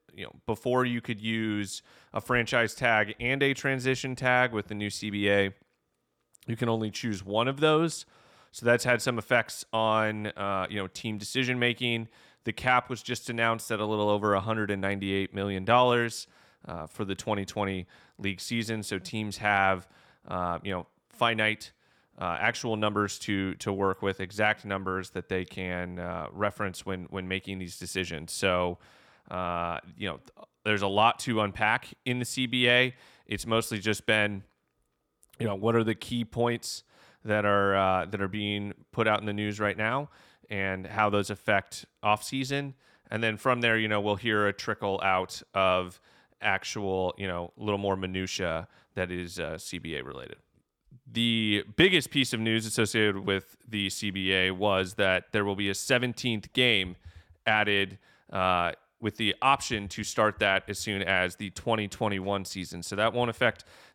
you know, before you could use a franchise tag and a transition tag with the new cba, you can only choose one of those. so that's had some effects on, uh, you know, team decision-making. the cap was just announced at a little over $198 million uh, for the 2020 league season. so teams have, uh, you know, finite uh, actual numbers to to work with exact numbers that they can uh, reference when when making these decisions so uh, you know th- there's a lot to unpack in the CBA it's mostly just been you know what are the key points that are uh, that are being put out in the news right now and how those affect offseason and then from there you know we'll hear a trickle out of actual you know a little more minutiae that is uh, CBA related the biggest piece of news associated with the CBA was that there will be a seventeenth game added uh, with the option to start that as soon as the 2021 season. So that won't affect